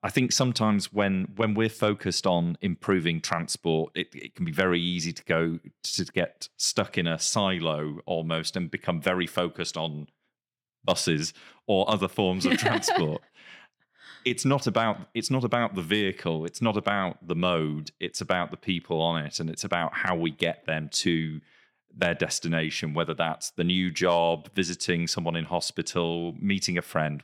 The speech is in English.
I think sometimes when, when we're focused on improving transport, it, it can be very easy to go to get stuck in a silo almost and become very focused on buses or other forms of transport. it's not about it's not about the vehicle, it's not about the mode, it's about the people on it and it's about how we get them to their destination, whether that's the new job, visiting someone in hospital, meeting a friend,